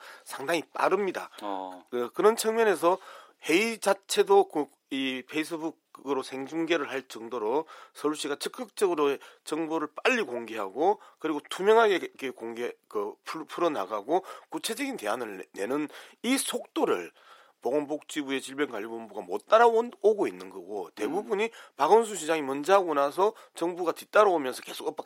상당히 빠릅니다. 어. 그런 측면에서 회의 자체도 이 페이스북으로 생중계를 할 정도로 서울시가 적극적으로 정보를 빨리 공개하고 그리고 투명하게 공개 풀어 나가고 구체적인 대안을 내는 이 속도를 보건복지부의 질병관리본부가 못 따라오고 있는 거고 대부분이 음. 박원수 시장이 먼저 하고 나서 정부가 뒤따라오면서 계속